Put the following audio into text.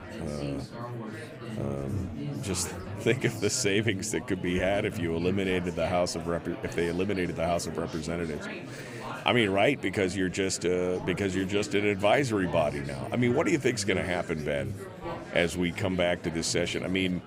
uh, um, just think of the savings that could be had if you eliminated the House of Rep- If they eliminated the House of Representatives, I mean, right? Because you're just uh, because you're just an advisory body now. I mean, what do you think is going to happen, Ben? As we come back to this session, I mean,